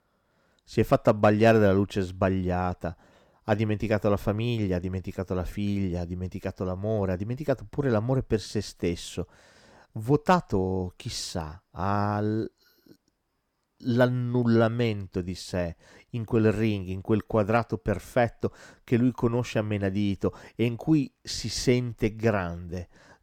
si è fatto abbagliare dalla luce sbagliata, ha dimenticato la famiglia, ha dimenticato la figlia, ha dimenticato l'amore, ha dimenticato pure l'amore per se stesso, votato, chissà, al... L'annullamento di sé in quel ring, in quel quadrato perfetto che lui conosce a menadito e in cui si sente grande,